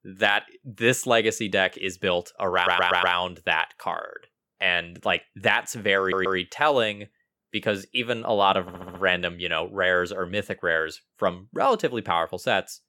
that this legacy deck is built around that card and like that's very telling because even a lot of random you know rares or mythic rares from relatively powerful sets